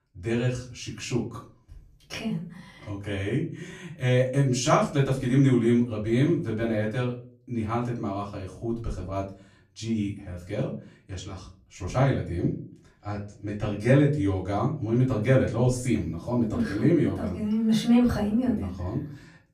דרך שקשוק. כן. אוקיי. Okay. uh, המשכת לתפקידים ניהולים רבים, ובין היתר ניהלת את מערך האיכות בחברת GE Healthcare. יש לך שלושה ילדים, את מתרגלת יוגה, אומרים מתרגלת, לא עושים, נכון? מתרגלים נכון, יוגה. תרגלים, משמעים, חיים יודע. נכון, מתרגלים, נשמים חיים יוגה. נכון.